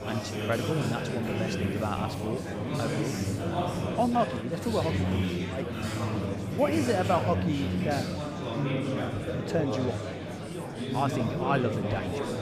and it's incredible and that's one of the best things about our sport overall on hockey let's talk about hockey for a minute like what is it about hockey that turns you on i think i love the danger